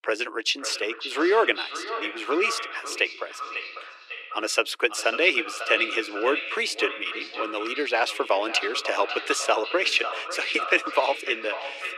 President Richens' stake was reorganized and he was released as stake president. On a subsequent Sunday, he was attending his ward priesthood meeting when the leaders asked for volunteers to help with the celebration. So he'd been involved in the